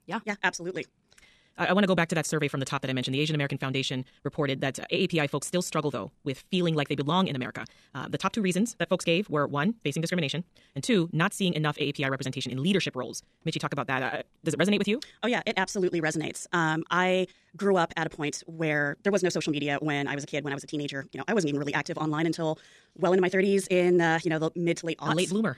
yeah yeah absolutely. I want to go back to that survey from the top that I mentioned. The Asian American Foundation reported that AAPI folks still struggle, though, with feeling like they belong in America. Uh, the top two reasons that folks gave were one, facing discrimination, and two, not seeing enough AAPI representation in leadership roles. Mitchy, talk about that. Uh, does it resonate with you? Oh yeah, it absolutely resonates. Um, I. Grew up at a point where there was no social media when I was a kid. When I was a teenager, you know, I wasn't even really active online until well into my thirties. In uh, you know the mid to late aughts. A late bloomer.